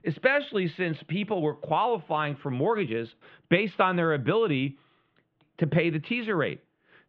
especially since people were qualifying for mortgages based on their ability to pay the teaser rate.